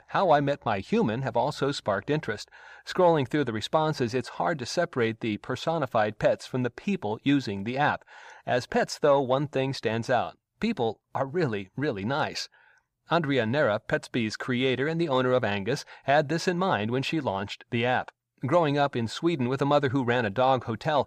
how I met my human, have also sparked interest. Scrolling through the responses, it's hard to separate the personified pets from the people using the app. As pets, though, one thing stands out people are really, really nice. Andrea Nera, Petsby's creator and the owner of Angus, had this in mind when she launched the app. Growing up in Sweden with a mother who ran a dog hotel,